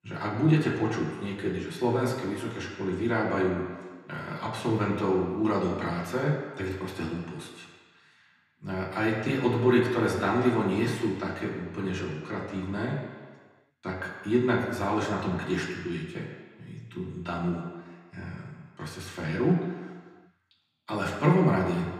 že ak budete počuť niekedy, že slovenské vysoké školy vyrábajú absolventov úradov práce tak je to proste hlúposť. Aj tie odbory, ktoré zdanlivo nie sú také úplne že lukratívne, tak jednak záleží na tom, kde študujete tú danú proste sféru. Ale v prvom rade